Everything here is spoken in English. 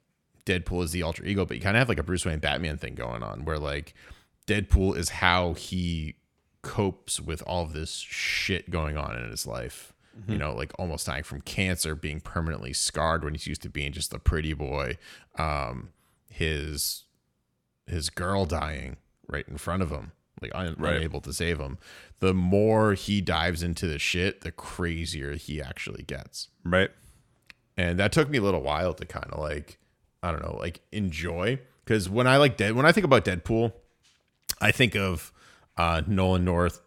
Deadpool is the ultra ego, but you kind of have like a Bruce Wayne Batman thing going on, where like Deadpool is how he copes with all of this shit going on in his life. Mm-hmm. You know, like almost dying from cancer, being permanently scarred when he's used to being just a pretty boy, um, his his girl dying right in front of him, like I'm, right. unable to save him. The more he dives into the shit, the crazier he actually gets, right? And that took me a little while to kind of like. I don't know, like enjoy, because when I like Dead, when I think about Deadpool, I think of uh Nolan North